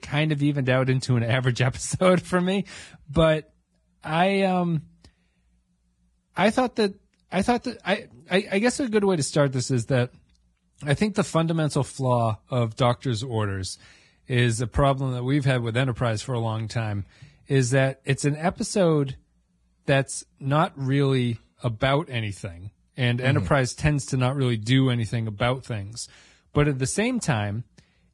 kind of evened out into an average episode for me. But I um, I thought that I thought that I, I, I guess a good way to start this is that I think the fundamental flaw of Doctor's orders is a problem that we've had with enterprise for a long time, is that it's an episode that's not really about anything. And Enterprise mm-hmm. tends to not really do anything about things. But at the same time,